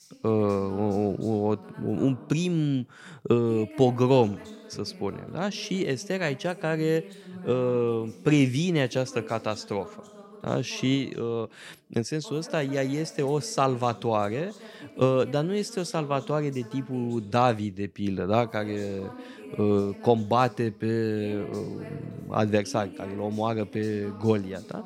un prim pogrom, să spunem, da? și este cea care previne această catastrofă. Da? Și uh, în sensul ăsta, ea este o salvatoare, uh, dar nu este o salvatoare de tipul David de pildă, da, care uh, combate pe uh, adversari care îl omoară pe golia. Da?